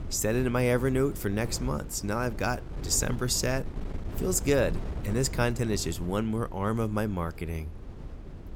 set it in my Evernote for next month. So now I've got December set. Feels good. And this content is just one more arm of my marketing.